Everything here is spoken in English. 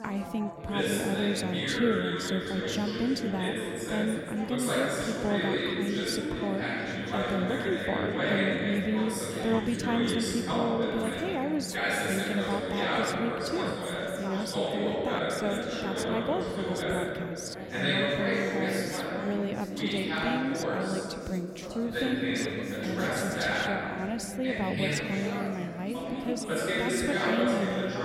I think probably others are too. And so if I jump into that, then I'm going to give people that kind of support that they're looking for. And maybe there will be times when people will be like, hey, I was thinking about that this week too you know something like that so that's my goal for this podcast i want to bring you guys really up to date things i like to bring true things i like to share honestly about what's going on in my life because that's what i needed